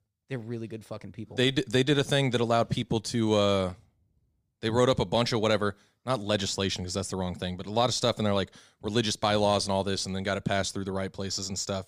They're really good fucking people. They, d- they did a thing that allowed people to, uh, they wrote up a bunch of whatever, not legislation, because that's the wrong thing, but a lot of stuff, and they're like religious bylaws and all this, and then got it passed through the right places and stuff.